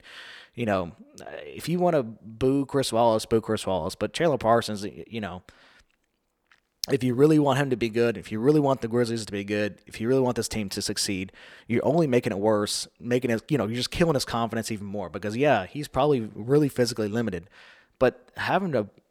You know, if you want to boo Chris Wallace, boo Chris Wallace. But Chandler Parsons, you know. If you really want him to be good, if you really want the Grizzlies to be good, if you really want this team to succeed, you're only making it worse. Making it, you know, you're just killing his confidence even more because yeah, he's probably really physically limited, but having a,